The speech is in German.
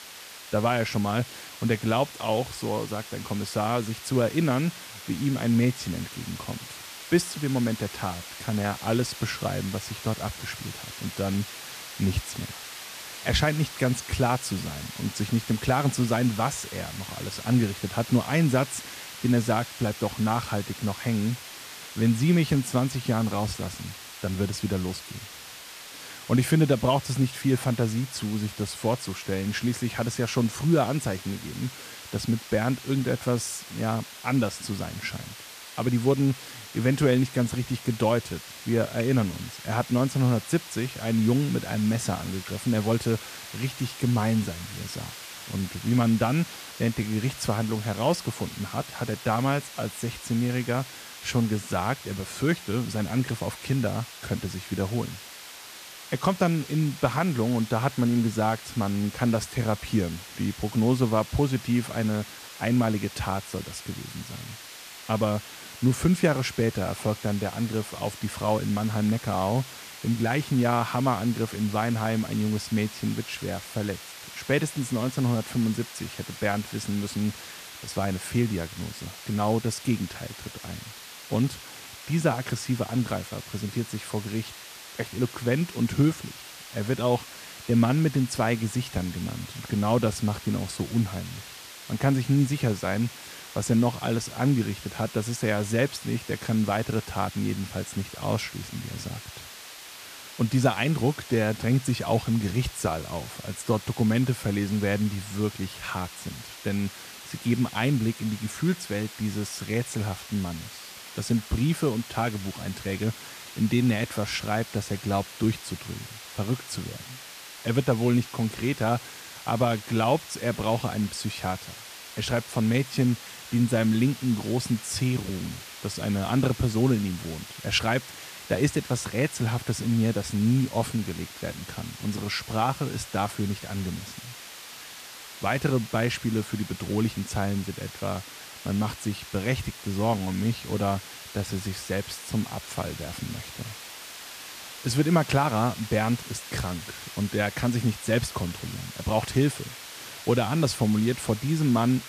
Da war er schon mal und er glaubt auch, so sagt ein Kommissar, sich zu erinnern, wie ihm ein Mädchen entgegenkommt. Bis zu dem Moment der Tat kann er alles beschreiben, was sich dort abgespielt hat und dann nichts mehr. Er scheint nicht ganz klar zu sein und sich nicht im Klaren zu sein, was er noch alles angerichtet hat. Nur ein Satz, den er sagt, bleibt doch nachhaltig noch hängen. Wenn Sie mich in 20 Jahren rauslassen, dann wird es wieder losgehen. Und ich finde, da braucht es nicht viel Fantasie zu, sich das vorzustellen. Schließlich hat es ja schon früher Anzeichen gegeben, dass mit Bernd irgendetwas ja anders zu sein scheint. Aber die wurden eventuell nicht ganz richtig gedeutet. Wir erinnern uns. Er hat 1970 einen Jungen mit einem Messer angegriffen. Er wollte richtig gemein sein, wie er sagt. Und wie man dann während der Gerichtsverhandlung herausgefunden hat, hat er damals als 16-Jähriger schon gesagt, er befürchte, sein Angriff auf Kinder könnte sich wiederholen. Er kommt dann in Behandlung und da hat man ihm gesagt, man kann das therapieren. Die Prognose war positiv. Eine einmalige Tat soll das gewesen sein. Aber nur fünf Jahre später erfolgt dann der Angriff auf die Frau in Mannheim Neckarau. Im gleichen Jahr Hammerangriff in Weinheim. Ein junges Mädchen wird schwer verletzt. Spätestens 1975 hätte Bernd wissen müssen. Das war eine Fehldiagnose. Genau das Gegenteil tritt ein. Und dieser aggressive Angreifer präsentiert sich vor Gericht recht eloquent und höflich. Er wird auch der Mann mit den zwei Gesichtern genannt. Und genau das macht ihn auch so unheimlich. Man kann sich nie sicher sein, was er noch alles angerichtet hat. Das ist er ja selbst nicht. Er kann weitere Taten jedenfalls nicht ausschließen, wie er sagt. Und dieser Eindruck, der drängt sich auch im Gerichtssaal auf, als dort Dokumente verlesen werden, die wirklich hart sind. Denn sie geben Einblick in die Gefühlswelt dieses rätselhaften Mannes. Das sind Briefe und Tagebucheinträge, in denen er etwas schreibt, das er glaubt durchzudrehen, verrückt zu werden. Er wird da wohl nicht konkreter, aber glaubt, er brauche einen Psychiater. Er schreibt von Mädchen, die in seinem linken großen C ruhen, dass eine andere Person in ihm wohnt. Er schreibt, da ist etwas Rätselhaftes in mir, das nie offengelegt werden kann. Unsere Sprache ist dafür nicht angemessen. Weitere Beispiele für die bedrohlichen Zeilen sind etwa, man macht sich berechtigte Sorgen um mich oder dass er sich selbst zum Abfall werfen möchte. Es wird immer klarer, Bernd ist krank und er kann sich nicht selbst kontrollieren. Er braucht Hilfe. Oder anders formuliert, vor diesem Mann